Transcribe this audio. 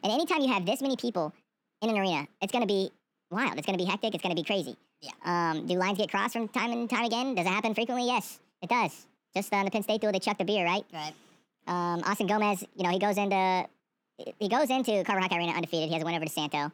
and anytime you have this many people in an arena, it's gonna be wild. It's gonna be hectic. It's gonna be crazy. Yeah. Um, do lines get crossed from time and time again? Does it happen frequently? Yes, it does. Just on uh, the Penn State duel, they chucked the beer, right? Right. Um, Austin Gomez, you know, he goes into he goes into Carver-Hawkeye Arena undefeated. He has a win over to Santo